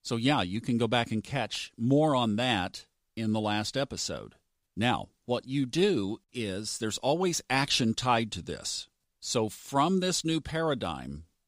So, yeah, you can go back and catch more on that in the last episode. Now, what you do is there's always action tied to this. So, from this new paradigm